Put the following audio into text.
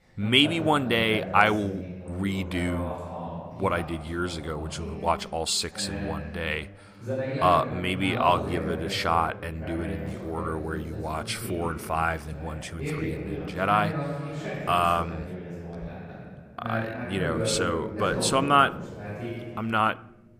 Maybe one day I will redo what I did years ago, which was watch all six in one day. Uh, Maybe I'll give it a shot and do it in the order where you watch four and five, then one, two, and three, and then Jedi. Um, You know, so, but, so I'm not, I'm not.